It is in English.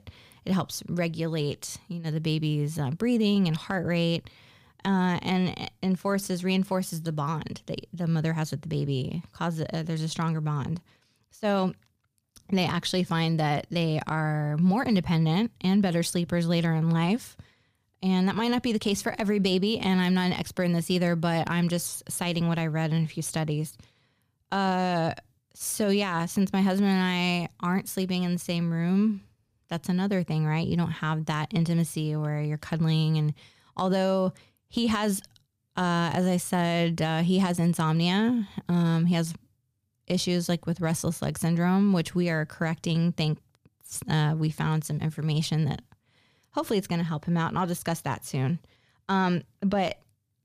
It helps regulate, you know, the baby's uh, breathing and heart rate uh, and enforces, reinforces the bond that the mother has with the baby. Causes, uh, there's a stronger bond. So they actually find that they are more independent and better sleepers later in life. And that might not be the case for every baby, and I'm not an expert in this either, but I'm just citing what I read in a few studies. Uh, so, yeah, since my husband and I aren't sleeping in the same room, that's another thing, right? You don't have that intimacy where you're cuddling. And although he has, uh, as I said, uh, he has insomnia. Um, he has issues like with restless leg syndrome, which we are correcting. Thanks. Uh, we found some information that hopefully it's going to help him out. And I'll discuss that soon. Um, but